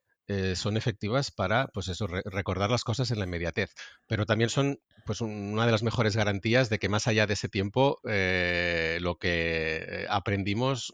eh, son efectivas para, pues, eso, re- recordar las cosas en la inmediatez. Pero también son, pues, una de las mejores garantías de que más allá de ese tiempo, eh, lo que aprendimos